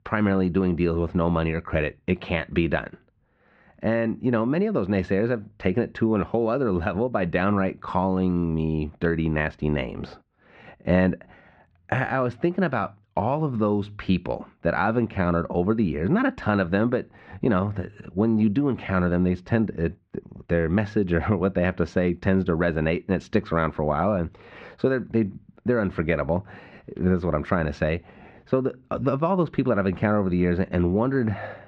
primarily doing deals with no money or credit it can't be done and you know, many of those naysayers have taken it to a whole other level by downright calling me dirty, nasty names. And I was thinking about all of those people that I've encountered over the years—not a ton of them—but you know, when you do encounter them, they tend, their message or what they have to say tends to resonate, and it sticks around for a while. And so they're they, they're unforgettable. That's what I'm trying to say. So the, of all those people that I've encountered over the years, and wondered